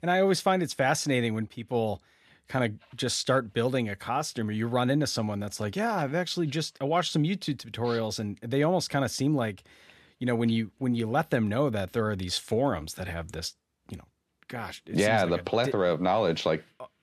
and i always find it's fascinating when people kind of just start building a costume or you run into someone that's like yeah i've actually just i watched some youtube tutorials and they almost kind of seem like you know when you when you let them know that there are these forums that have this you know gosh yeah like the a plethora di- of knowledge like